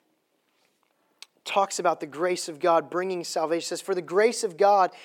talks about the grace of God bringing salvation it says for the grace of God